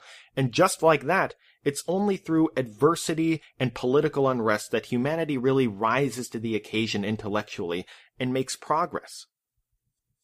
and just like that, it's only through adversity and political unrest that humanity really rises to the occasion intellectually and makes progress